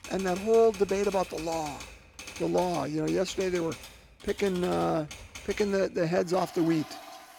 and that whole debate about the law, the law. You know, yesterday they were picking uh, picking the, the heads off the wheat,